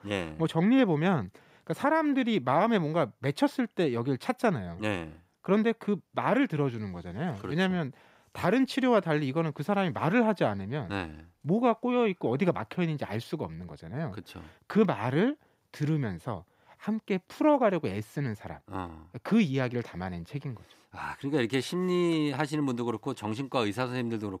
예. 뭐 정리해보면 그러니까 사람들이 마음에 뭔가 맺혔을 때 여기를 찾잖아요 예. 그런데 그 말을 들어주는 거잖아요 그렇죠. 왜냐하면 다른 치료와 달리 이거는 그 사람이 말을 하지 않으면 네. 뭐가 꼬여있고 어디가 막혀있는지 알 수가 없는 거잖아요 그쵸. 그 말을 들으면서 함께 풀어가려고 애쓰는 사람 아. 그 이야기를 담아낸 책인 거죠 아~ 그러니까 이렇게 심리하시는 분도 그렇고 정신과 의사 선생님들도